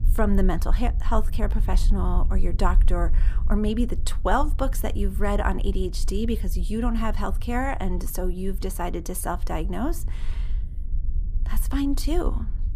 from the mental health care professional or your doctor, or maybe the 12 books that you've read on ADHD because you don't have health care and so you've decided to self diagnose. That's fine too.